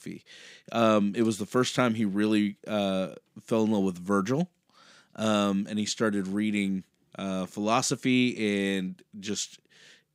Um, it was the first time he really uh, fell in love with Virgil, um, and he started reading. Uh, philosophy and just